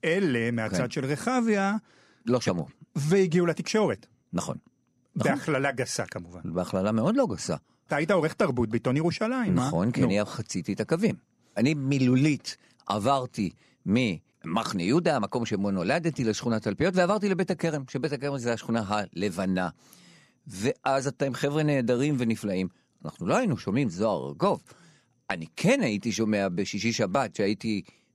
אלה מהצד כן. של רחביה... לא שמעו. והגיעו לתקשורת. נכון. בהכללה גסה, כמובן. בהכללה מאוד לא גסה. אתה היית עורך תרבות בעיתון ירושלים, אה? נכון, כי כן, אני חציתי את הקווים. אני מילולית עברתי ממחנה יהודה, המקום שבו נולדתי, לשכונת תלפיות, ועברתי לבית הקרן, שבית הקרן זה השכונה הלבנה. ואז אתם חבר'ה נהדרים ונפלאים. אנחנו לא היינו שומעים זוהר ארגוף, אני כן הייתי שומע בשישי שבת, שהייתי